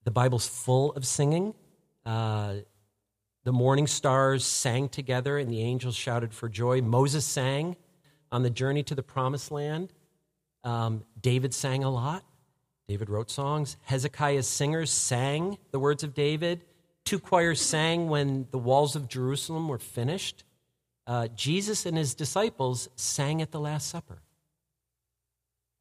the bible's full of singing uh the morning stars sang together and the angels shouted for joy moses sang on the journey to the promised land um, david sang a lot david wrote songs hezekiah's singers sang the words of david two choirs sang when the walls of jerusalem were finished uh, jesus and his disciples sang at the last supper.